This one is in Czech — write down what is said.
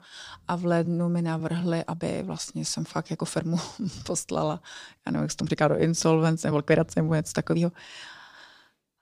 a v lednu mi navrhli, aby vlastně jsem fakt jako firmu poslala, já nevím, jak se tomu říká, do insolvence nebo likvidace nebo něco takového.